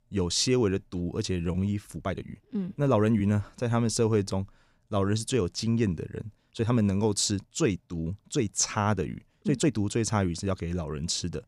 有纤维的毒，而且容易腐败的鱼。嗯，那老人鱼呢，在他们社会中，老人是最有经验的人，所以他们能够吃最毒、最差的鱼。所以最毒、最差鱼是要给老人吃的、嗯